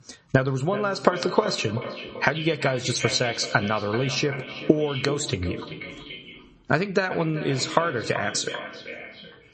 now there was one last part of the question how do you get guys just for sex another relationship or ghosting you i think that one is harder to answer